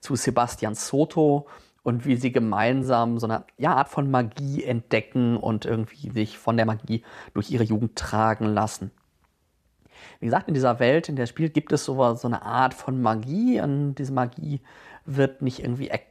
zu Sebastian Soto und wie sie gemeinsam so eine ja, Art von Magie entdecken und irgendwie sich von der Magie durch ihre Jugend tragen lassen. Wie gesagt, in dieser Welt, in der Spiel gibt es so eine Art von Magie. Und diese Magie wird nicht irgendwie